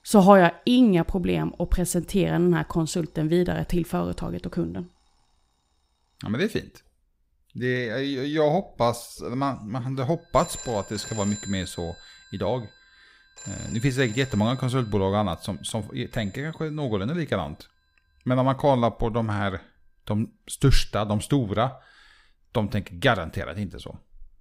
så har jag inga problem att presentera den här konsulten vidare till företaget och kunden. Ja, men det är fint. Det är, jag hoppas, man, man hade hoppats på att det ska vara mycket mer så idag. Nu finns det säkert jättemånga konsultbolag och annat som, som tänker kanske någorlunda likadant. Men om man kollar på de här, de största, de stora, de tänker garanterat inte så.